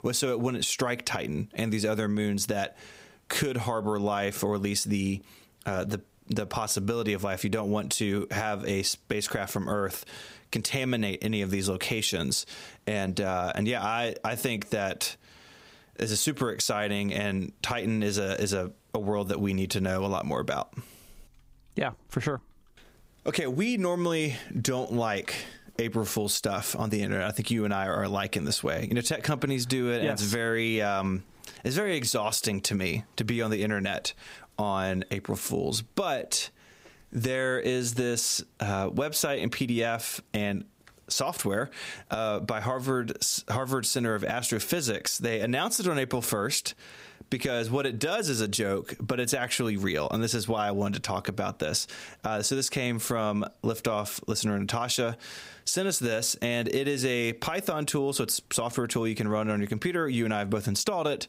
was so it wouldn't strike Titan and these other moons that could harbor life or at least the uh, the the possibility of life. You don't want to have a spacecraft from Earth contaminate any of these locations and uh, and yeah, I, I think that. Is a super exciting, and Titan is a is a, a world that we need to know a lot more about. Yeah, for sure. Okay, we normally don't like April fool's stuff on the internet. I think you and I are alike in this way. You know, tech companies do it, and yes. it's very um, it's very exhausting to me to be on the internet on April Fools. But there is this uh, website and PDF and software uh, by harvard Harvard center of astrophysics they announced it on april 1st because what it does is a joke but it's actually real and this is why i wanted to talk about this uh, so this came from liftoff listener natasha sent us this and it is a python tool so it's a software tool you can run on your computer you and i have both installed it